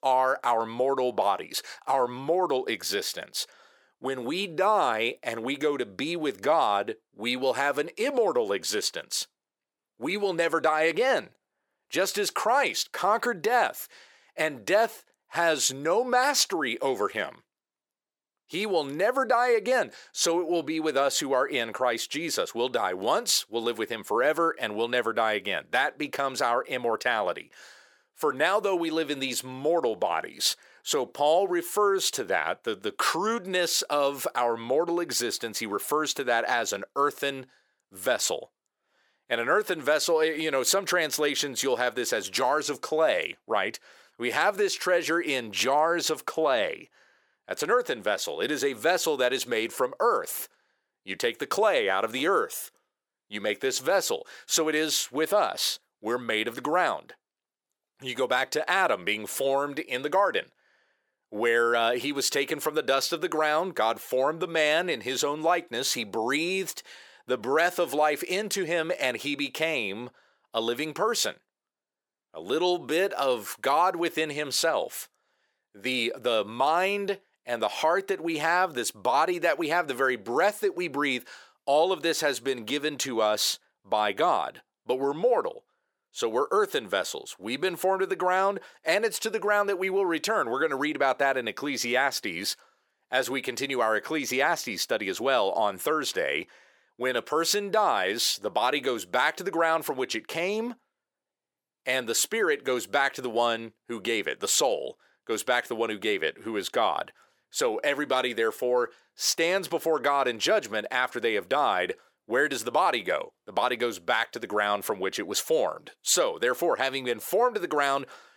are our mortal bodies, our mortal existence. When we die and we go to be with God, we will have an immortal existence. We will never die again. Just as Christ conquered death, and death has no mastery over him, he will never die again. So it will be with us who are in Christ Jesus. We'll die once, we'll live with him forever, and we'll never die again. That becomes our immortality. For now, though, we live in these mortal bodies. So, Paul refers to that, the, the crudeness of our mortal existence. He refers to that as an earthen vessel. And an earthen vessel, you know, some translations you'll have this as jars of clay, right? We have this treasure in jars of clay. That's an earthen vessel. It is a vessel that is made from earth. You take the clay out of the earth, you make this vessel. So, it is with us. We're made of the ground. You go back to Adam being formed in the garden, where uh, he was taken from the dust of the ground. God formed the man in his own likeness. He breathed the breath of life into him, and he became a living person. A little bit of God within himself. The, the mind and the heart that we have, this body that we have, the very breath that we breathe, all of this has been given to us by God. But we're mortal so we're earthen vessels we've been formed to the ground and it's to the ground that we will return we're going to read about that in ecclesiastes as we continue our ecclesiastes study as well on thursday when a person dies the body goes back to the ground from which it came and the spirit goes back to the one who gave it the soul goes back to the one who gave it who is god so everybody therefore stands before god in judgment after they have died where does the body go? The body goes back to the ground from which it was formed. So, therefore, having been formed to the ground,